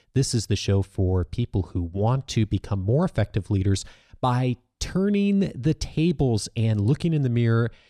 This is the show for people who want to become more effective leaders by turning the tables and looking in the mirror